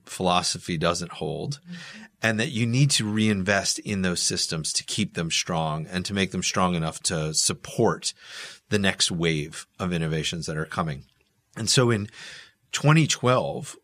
philosophy doesn't hold. Mm-hmm. And that you need to reinvest in those systems to keep them strong and to make them strong enough to support the next wave of innovations that are coming. And so in 2012